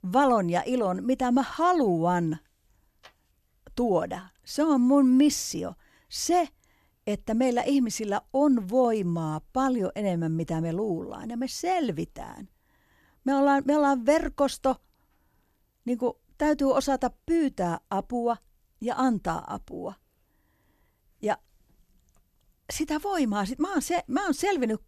valon ja ilon, mitä mä haluan tuoda. Se on mun missio. Se, että meillä ihmisillä on voimaa paljon enemmän, mitä me luullaan, ja me selvitään. Me ollaan, me ollaan verkosto, niin kuin täytyy osata pyytää apua ja antaa apua. Ja sitä voimaa, sit mä, oon se, mä oon selvinnyt